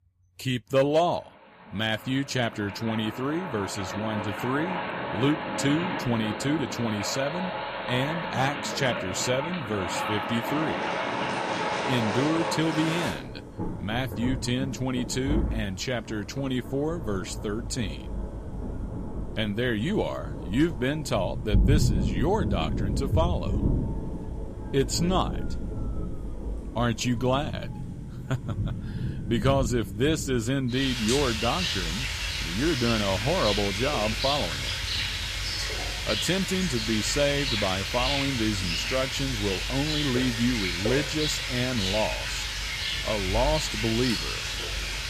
Keep the law. Matthew chapter 23 verses 1 to 3. Luke 2 22 to 27 and Acts chapter 7 verse 53. Endure till the end. Matthew ten twenty-two and chapter 24 verse 13. And there you are. You've been taught that this is your doctrine to follow. It's not. Aren't you glad? because if this is indeed your doctrine, you're doing a horrible job following it. Attempting to be saved by following these instructions will only leave you religious and lost. A lost believer.